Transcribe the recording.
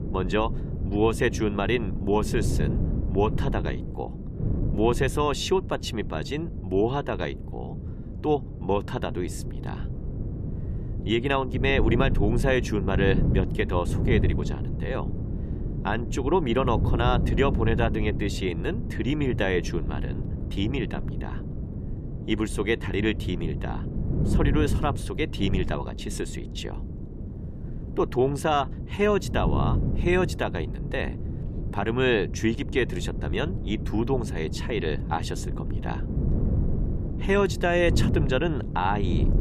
먼저 무엇에 주운 말인 무엇을 쓴 무엇하다가 있고 무엇에서 시옷 받침이 빠진 뭐하다가 있고 또 못하다도 있습니다. 얘기 나온 김에 우리 말 동사의 주운 말을 몇개더 소개해 드리고자 하는데요. 안쪽으로 밀어 넣거나 들여 보내다 등의 뜻이 있는 들이밀다의 주운 말은 디밀답니다. 이불 속에 다리를 디밀다, 서류를 서랍 속에 디밀다와 같이 쓸수 있죠. 또 동사 헤어지다와 헤어지다가 있는데 발음을 주의 깊게 들으셨다면 이두 동사의 차이를 아셨을 겁니다. 헤어지다의 첫 음절은 아이